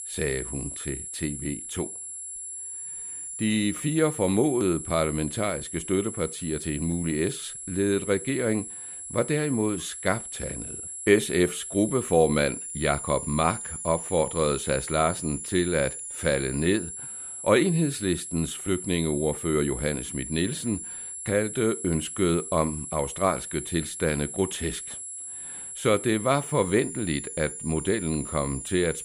sagde hun til TV2. De fire formodede parlamentariske støttepartier til en mulig S-ledet regering var derimod skabtandet. SF's gruppeformand Jakob Mark opfordrede Sass Larsen til at falde ned, og enhedslistens flygtningeordfører Johannes Schmidt Nielsen kaldte ønsket om australske tilstande grotesk. Så det var forventeligt, at modellen kom til at